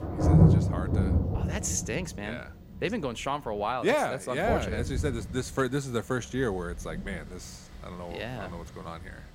he says it's just hard to oh that stinks, man yeah. They've been going strong for a while. That's, yeah, that's unfortunate. Yeah. As you said, this this fir- this is their first year where it's like, man, this I don't know yeah. I don't know what's going on here.